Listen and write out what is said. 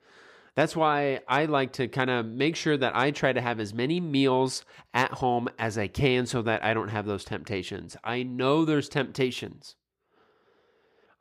that's why I like to kind of make sure that I try to have as many meals at home as I can so that I don't have those temptations. I know there's temptations.